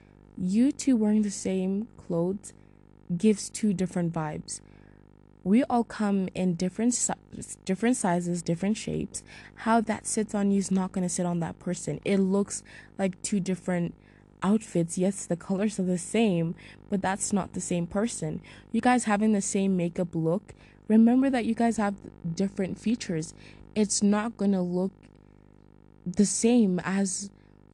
You two wearing the same clothes gives two different vibes. We all come in different different sizes, different shapes. How that sits on you is not going to sit on that person. It looks like two different outfits. Yes, the colors are the same, but that's not the same person. You guys having the same makeup look. Remember that you guys have different features. It's not going to look the same as.